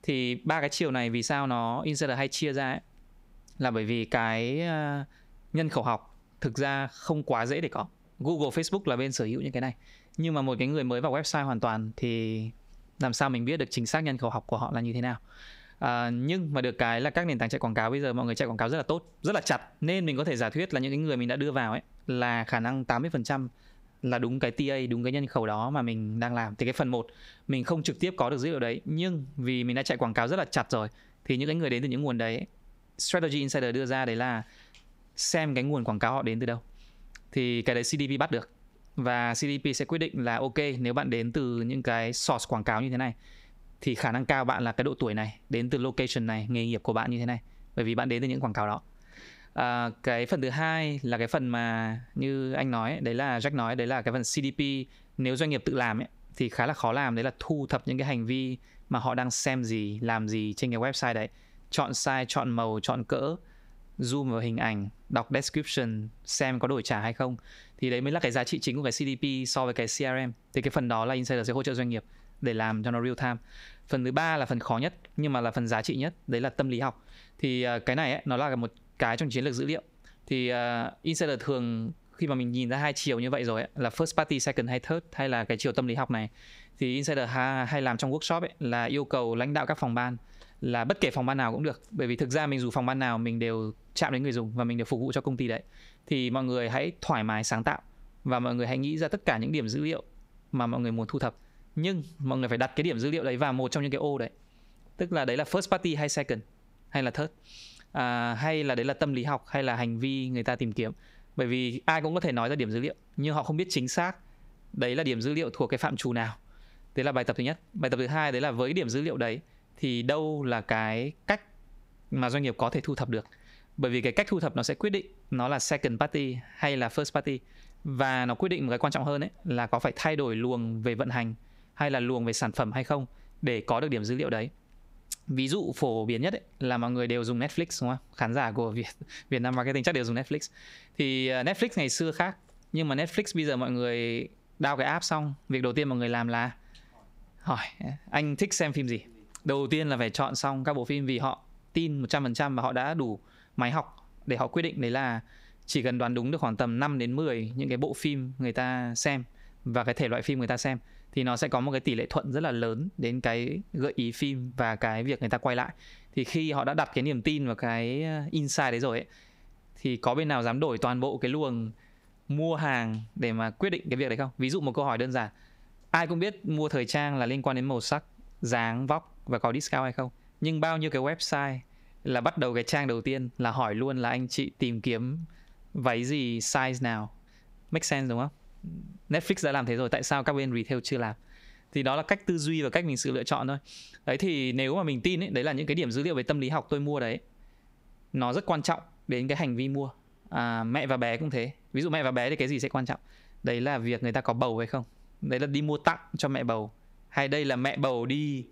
Thì ba cái chiều này vì sao nó Insider hay chia ra ấy, Là bởi vì cái nhân khẩu học Thực ra không quá dễ để có Google, Facebook là bên sở hữu những cái này Nhưng mà một cái người mới vào website hoàn toàn Thì làm sao mình biết được chính xác Nhân khẩu học của họ là như thế nào Uh, nhưng mà được cái là các nền tảng chạy quảng cáo bây giờ mọi người chạy quảng cáo rất là tốt rất là chặt nên mình có thể giả thuyết là những cái người mình đã đưa vào ấy là khả năng 80% là đúng cái ta đúng cái nhân khẩu đó mà mình đang làm thì cái phần 1 mình không trực tiếp có được dữ liệu đấy nhưng vì mình đã chạy quảng cáo rất là chặt rồi thì những cái người đến từ những nguồn đấy strategy insider đưa ra đấy là xem cái nguồn quảng cáo họ đến từ đâu thì cái đấy cdp bắt được và cdp sẽ quyết định là ok nếu bạn đến từ những cái source quảng cáo như thế này thì khả năng cao bạn là cái độ tuổi này đến từ location này nghề nghiệp của bạn như thế này bởi vì bạn đến từ những quảng cáo đó à, cái phần thứ hai là cái phần mà như anh nói đấy là Jack nói đấy là cái phần CDP nếu doanh nghiệp tự làm ấy, thì khá là khó làm đấy là thu thập những cái hành vi mà họ đang xem gì làm gì trên cái website đấy chọn size chọn màu chọn cỡ zoom vào hình ảnh đọc description xem có đổi trả hay không thì đấy mới là cái giá trị chính của cái CDP so với cái CRM thì cái phần đó là Insider sẽ hỗ trợ doanh nghiệp để làm cho nó real time Phần thứ ba là phần khó nhất nhưng mà là phần giá trị nhất, đấy là tâm lý học. Thì uh, cái này ấy, nó là một cái trong chiến lược dữ liệu. Thì uh, Insider thường khi mà mình nhìn ra hai chiều như vậy rồi ấy, là first party, second hay third hay là cái chiều tâm lý học này. Thì Insider ha, hay làm trong workshop ấy, là yêu cầu lãnh đạo các phòng ban là bất kể phòng ban nào cũng được. Bởi vì thực ra mình dù phòng ban nào mình đều chạm đến người dùng và mình đều phục vụ cho công ty đấy. Thì mọi người hãy thoải mái sáng tạo và mọi người hãy nghĩ ra tất cả những điểm dữ liệu mà mọi người muốn thu thập. Nhưng mọi người phải đặt cái điểm dữ liệu đấy vào một trong những cái ô đấy Tức là đấy là first party hay second hay là third à, Hay là đấy là tâm lý học hay là hành vi người ta tìm kiếm Bởi vì ai cũng có thể nói ra điểm dữ liệu Nhưng họ không biết chính xác đấy là điểm dữ liệu thuộc cái phạm trù nào Đấy là bài tập thứ nhất Bài tập thứ hai đấy là với điểm dữ liệu đấy Thì đâu là cái cách mà doanh nghiệp có thể thu thập được Bởi vì cái cách thu thập nó sẽ quyết định Nó là second party hay là first party Và nó quyết định một cái quan trọng hơn ấy Là có phải thay đổi luồng về vận hành hay là luồng về sản phẩm hay không để có được điểm dữ liệu đấy. Ví dụ phổ biến nhất ấy, là mọi người đều dùng Netflix đúng không? Khán giả của Việt, Việt Nam Marketing chắc đều dùng Netflix. Thì uh, Netflix ngày xưa khác nhưng mà Netflix bây giờ mọi người đao cái app xong việc đầu tiên mọi người làm là hỏi anh thích xem phim gì? Đầu tiên là phải chọn xong các bộ phim vì họ tin 100% và họ đã đủ máy học để họ quyết định đấy là chỉ cần đoán đúng được khoảng tầm 5 đến 10 những cái bộ phim người ta xem và cái thể loại phim người ta xem thì nó sẽ có một cái tỷ lệ thuận rất là lớn đến cái gợi ý phim và cái việc người ta quay lại. Thì khi họ đã đặt cái niềm tin vào cái inside đấy rồi ấy thì có bên nào dám đổi toàn bộ cái luồng mua hàng để mà quyết định cái việc đấy không? Ví dụ một câu hỏi đơn giản. Ai cũng biết mua thời trang là liên quan đến màu sắc, dáng vóc và có discount hay không. Nhưng bao nhiêu cái website là bắt đầu cái trang đầu tiên là hỏi luôn là anh chị tìm kiếm váy gì, size nào. Make sense đúng không? Netflix đã làm thế rồi, tại sao các bên retail chưa làm? Thì đó là cách tư duy và cách mình sự lựa chọn thôi. Đấy thì nếu mà mình tin ấy, đấy là những cái điểm dữ liệu về tâm lý học tôi mua đấy. Nó rất quan trọng đến cái hành vi mua. À, mẹ và bé cũng thế. Ví dụ mẹ và bé thì cái gì sẽ quan trọng? Đấy là việc người ta có bầu hay không? Đấy là đi mua tặng cho mẹ bầu. Hay đây là mẹ bầu đi